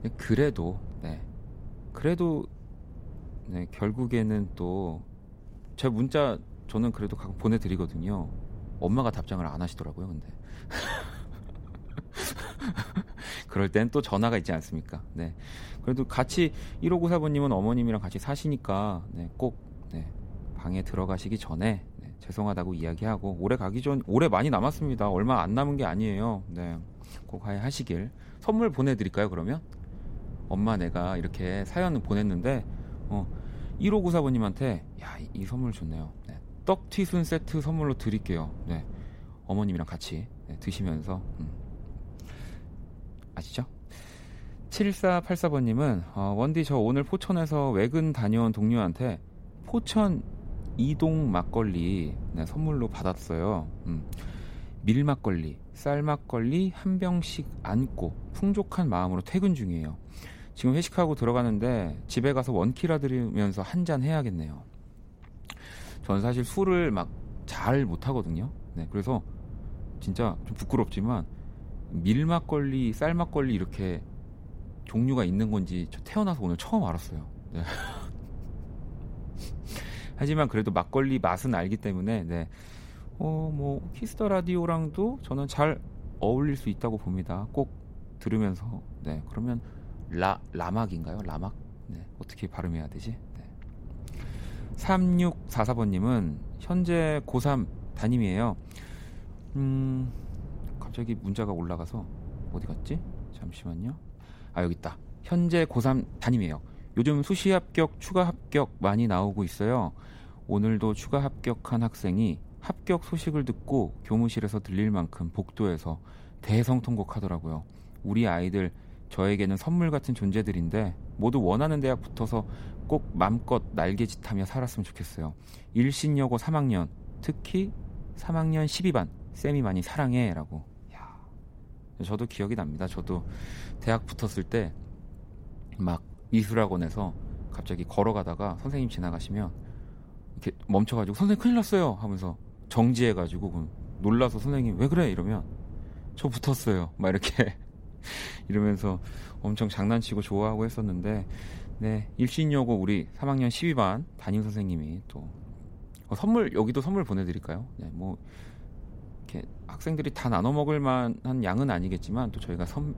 네, 그래도 네, 그래도 네 결국에는 또제 문자 저는 그래도 가끔 보내 드리거든요. 엄마가 답장을 안 하시더라고요. 근데 그럴 땐또 전화가 있지 않습니까? 네. 그래도 같이 1 5 9 4분님은 어머님이랑 같이 사시니까 네. 꼭 네. 방에 들어가시기 전에 네. 죄송하다고 이야기하고 오래 가기 전 오래 많이 남았습니다. 얼마 안 남은 게 아니에요. 네. 꼭 가시길 선물 보내 드릴까요? 그러면 엄마 내가 이렇게 사연 을 보냈는데 어1 5 9 4분님한테야이 선물 좋네요. 네. 떡튀순 세트 선물로 드릴게요. 네. 어머님이랑 같이 네, 드시면서. 음. 아시죠? 7484번님은, 어, 원디 저 오늘 포천에서 외근 다녀온 동료한테 포천 이동 막걸리 네, 선물로 받았어요. 음. 밀 막걸리, 쌀 막걸리 한 병씩 안고 풍족한 마음으로 퇴근 중이에요. 지금 회식하고 들어가는데 집에 가서 원키라 드리면서 한잔 해야겠네요. 전 사실 술을 막잘 못하거든요. 네. 그래서 진짜 좀 부끄럽지만, 밀 막걸리, 쌀 막걸리 이렇게 종류가 있는 건지 저 태어나서 오늘 처음 알았어요. 네. 하지만 그래도 막걸리 맛은 알기 때문에, 네. 어, 뭐, 키스더 라디오랑도 저는 잘 어울릴 수 있다고 봅니다. 꼭 들으면서. 네. 그러면, 라, 라막인가요? 라막? 네. 어떻게 발음해야 되지? 네. 3644번님은 현재 고3 담임이에요. 음... 갑자기 문자가 올라가서 어디 갔지? 잠시만요. 아, 여기 있다. 현재 고3 담임이에요. 요즘 수시 합격, 추가 합격 많이 나오고 있어요. 오늘도 추가 합격 한 학생이 합격 소식을 듣고 교무실에서 들릴 만큼 복도에서 대성통곡 하더라고요. 우리 아이들 저에게는 선물 같은 존재들인데 모두 원하는 대학 붙어서 꼭 마음껏 날개짓하며 살았으면 좋겠어요. 일신여고 3학년, 특히 3학년 12반 쌤이 많이 사랑해라고. 저도 기억이 납니다. 저도 대학 붙었을 때막 미술학원에서 갑자기 걸어가다가 선생님 지나가시면 이렇게 멈춰가지고 선생님 큰일 났어요 하면서 정지해가지고 놀라서 선생님 왜 그래 이러면 저 붙었어요 막 이렇게 이러면서 엄청 장난치고 좋아하고 했었는데. 네시인 여고 우리 (3학년) (12반) 담임 선생님이 또 선물 여기도 선물 보내드릴까요 네 뭐~ 이렇게 학생들이 다 나눠먹을 만한 양은 아니겠지만 또 저희가 선,